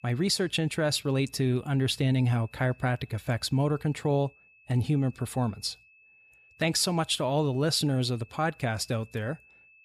My research interests relate to understanding how chiropractic affects motor control and human performance. Thanks so much to all the listeners of the podcast out there.